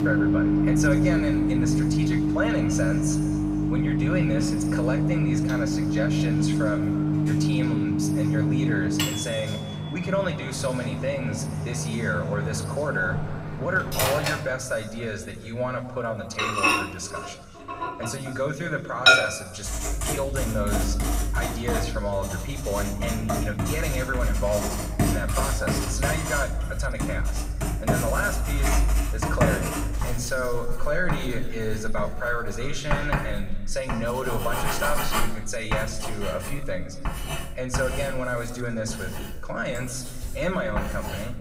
for everybody. And so again in in the strategic planning sense, when you're doing this, it's collecting these kind of suggestions from your teams and your leaders and saying we can only do so many things this year or this quarter what are all your best ideas that you want to put on the table for discussion and so you go through the process of just fielding those ideas from all of your people and, and you know getting everyone involved in that process and so now you've got a ton of chaos and then the last piece is clarity and so clarity is about prioritization and saying no to a bunch of stuff. So you can say yes to a few things. And so again, when I was doing this with clients and my own company,